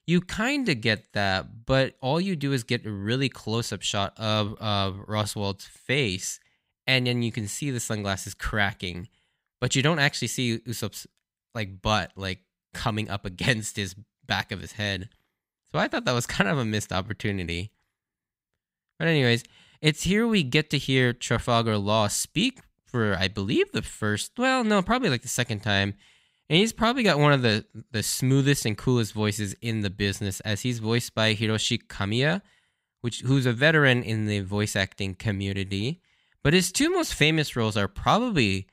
you kind of get that, but all you do is get a really close up shot of, of Roswald's face, and then you can see the sunglasses cracking, but you don't actually see Usopp's like butt like coming up against his back of his head. So I thought that was kind of a missed opportunity. But, anyways, it's here we get to hear Trafalgar Law speak for, I believe, the first, well, no, probably like the second time. And he's probably got one of the, the smoothest and coolest voices in the business as he's voiced by Hiroshi Kamiya, which, who's a veteran in the voice acting community. But his two most famous roles are probably